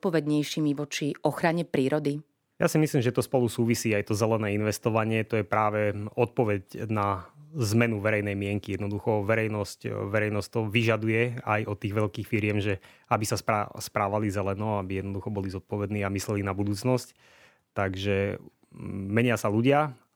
voči ochrane prírody? Ja si myslím, že to spolu súvisí aj to zelené investovanie. To je práve odpoveď na zmenu verejnej mienky. Jednoducho verejnosť, verejnosť to vyžaduje aj od tých veľkých firiem, aby sa správali zeleno, aby jednoducho boli zodpovední a mysleli na budúcnosť. Takže menia sa ľudia